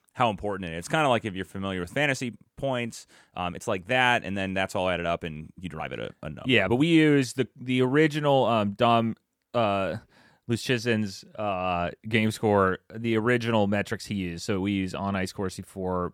how important it is. It's kind of like if you're familiar with fantasy points. Um, it's like that, and then that's all added up, and you derive it a, a number. Yeah, but we use the the original um, Dom uh, uh game score, the original metrics he used. So we use on ice Corsi four